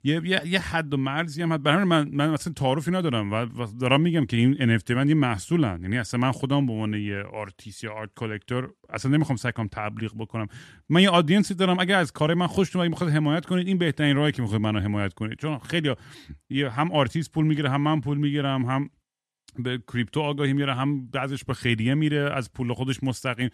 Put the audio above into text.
یه یه حد و مرزی هم برای من من اصلا تعارفی ندارم و دارم میگم که این ان اف تی من یعنی اصلا من خودم به عنوان یه آرتست یا آرت کلکتور اصلا نمیخوام سکم تبلیغ بکنم من یه اودینسی دارم اگر از کار من خوشتون میاد میخواد حمایت کنید این بهترین راهی که میخواد منو حمایت کنید. چون خیلی ها. یه هم آرتست پول میگیره هم من پول میگیرم هم به کریپتو آگاهی میره هم بعضش به خیریه میره از پول خودش مستقیم